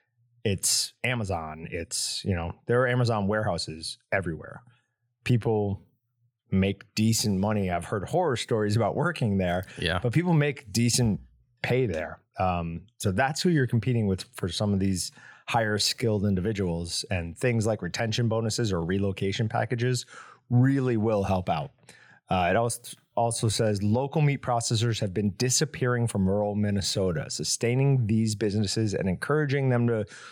It's Amazon. It's, you know, there are Amazon warehouses everywhere. People make decent money. I've heard horror stories about working there, yeah. but people make decent pay there. Um, so that's who you're competing with for some of these. Higher skilled individuals and things like retention bonuses or relocation packages really will help out. Uh, it also says local meat processors have been disappearing from rural Minnesota. Sustaining these businesses and encouraging them to